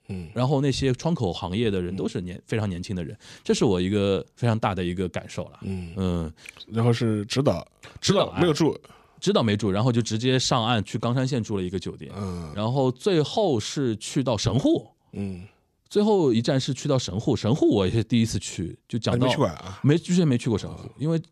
，然后那些窗口行业的人都是年、嗯、非常年轻的人，这是我一个非常大的一个感受了。嗯，然后是指导，指导、啊、没有住。知道没住，然后就直接上岸去冈山县住了一个酒店，嗯，然后最后是去到神户，嗯，最后一站是去到神户，神户我也是第一次去，就讲到没,啊没去啊，没之前没去过神户，因为